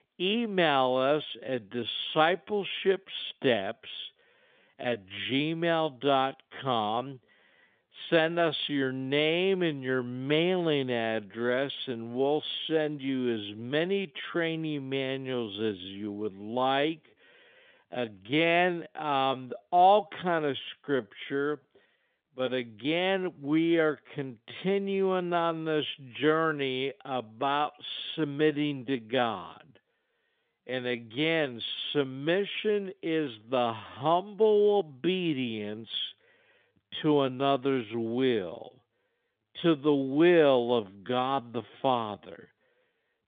email us at discipleshipsteps at gmail.com send us your name and your mailing address and we'll send you as many training manuals as you would like again um, all kind of scripture but again we are continuing on this journey about submitting to god and again submission is the humble obedience to another's will to the will of god the father